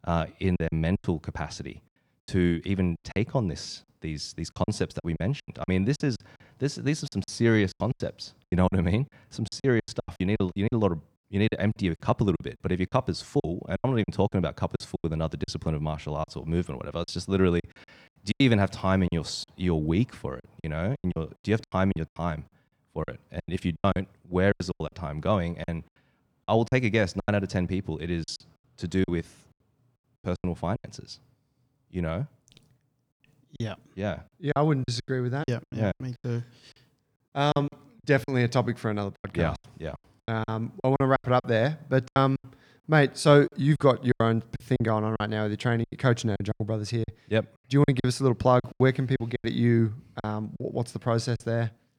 uh, in their mental capacity to even take on this. These these concepts that we mentioned. I mean, this is this these are some serious concepts. You know what I mean? Some serious stuff. You need a you need a lot of you need to empty your cup a little bit. But if your cup is full, and I'm not even talking about cup is full with another discipline of martial arts or movement or whatever. It's just literally, do you even have time in your your week for it? You know, in your do you have time in your time for it? And if you don't, where is all that time going? And I will take a guess: nine out of ten people, it is to do with personal finances. You know. Yeah. Yeah. Yeah. I wouldn't disagree with that. Yeah. Yeah. yeah. Me too. Um, definitely a topic for another podcast. Yeah. yeah. Um, I want to wrap it up there. But, um, mate, so you've got your own thing going on right now with your training. You're coaching at Jungle Brothers here. Yep. Do you want to give us a little plug? Where can people get at you? Um, what, what's the process there?